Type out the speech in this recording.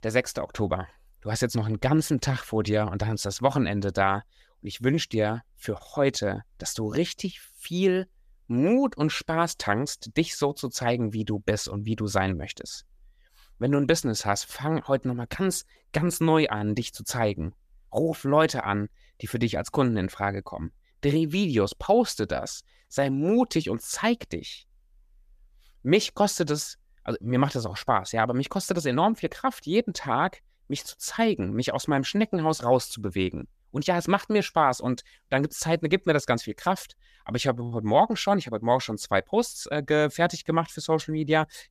der 6. Oktober. Du hast jetzt noch einen ganzen Tag vor dir und dann ist das Wochenende da. Und ich wünsche dir für heute, dass du richtig viel Mut und Spaß tankst, dich so zu zeigen, wie du bist und wie du sein möchtest. Wenn du ein Business hast, fang heute nochmal ganz, ganz neu an, dich zu zeigen. Ruf Leute an, die für dich als Kunden in Frage kommen. Dreh Videos, poste das. Sei mutig und zeig dich. Mich kostet es, also mir macht das auch Spaß, ja, aber mich kostet das enorm viel Kraft, jeden Tag mich zu zeigen, mich aus meinem Schneckenhaus rauszubewegen. Und ja, es macht mir Spaß und dann gibt es Zeiten, da gibt mir das ganz viel Kraft. Aber ich habe heute Morgen schon, ich habe heute Morgen schon zwei Posts äh, fertig gemacht für Social Media.